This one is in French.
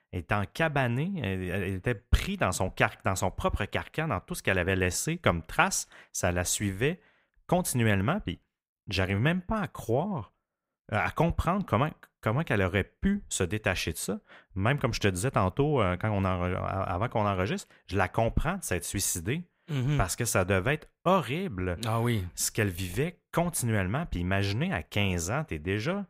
Étant cabanée, elle était prise dans son, car- dans son propre carcan, dans tout ce qu'elle avait laissé comme trace, ça la suivait continuellement. Puis, j'arrive même pas à croire, à comprendre comment, comment elle aurait pu se détacher de ça. Même comme je te disais tantôt, quand on en, avant qu'on enregistre, je la comprends de s'être suicidée. Mm-hmm. Parce que ça devait être horrible ah oui. ce qu'elle vivait continuellement. Puis imaginez à 15 ans, tu es déjà